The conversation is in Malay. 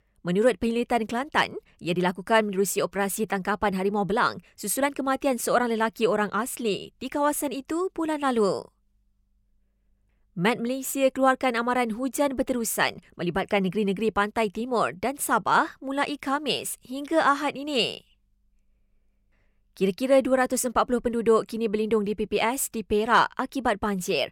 Menurut penyelidikan Kelantan, ia dilakukan menerusi operasi tangkapan Harimau Belang susulan kematian seorang lelaki orang asli di kawasan itu bulan lalu. Met Malaysia keluarkan amaran hujan berterusan melibatkan negeri-negeri pantai timur dan Sabah mulai Khamis hingga Ahad ini. Kira-kira 240 penduduk kini berlindung di PPS di Perak akibat banjir,